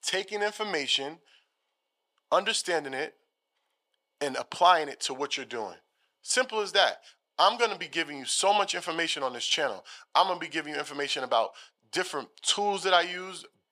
taking information understanding it and applying it to what you're doing simple as that i'm going to be giving you so much information on this channel i'm going to be giving you information about different tools that i use